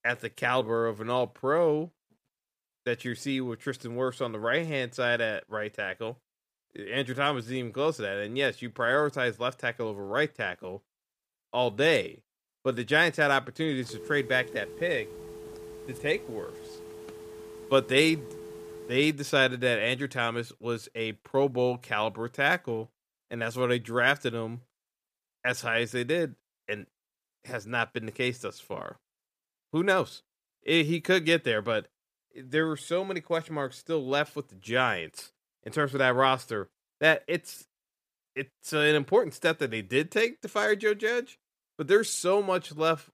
at the caliber of an all-pro that you see with tristan wors on the right-hand side at right tackle andrew thomas is even close to that and yes you prioritize left tackle over right tackle all day but the giants had opportunities to trade back that pick to take worfs. but they they decided that andrew thomas was a pro bowl caliber tackle and that's why they drafted him as high as they did and has not been the case thus far who knows he could get there but there were so many question marks still left with the giants in terms of that roster that it's it's an important step that they did take to fire joe judge but there's so much left